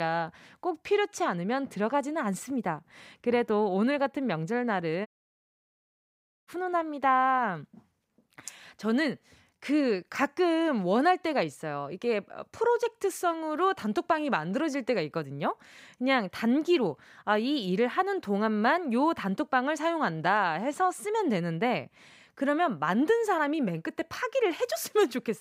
꼭 필요치 않으면 들어가지는 않습니다. 그래도 오늘 같은 명절 날은 훈훈합니다. 저는 그 가끔 원할 때가 있어요 이게 프로젝트성으로 단톡방이 만들어질 때가 있거든요 그냥 단기로 아이 일을 하는 동안만 요 단톡방을 사용한다 해서 쓰면 되는데 그러면 만든 사람이 맨 끝에 파기를 해줬으면